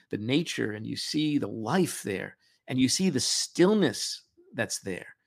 the nature and you see the life there and you see the stillness that's there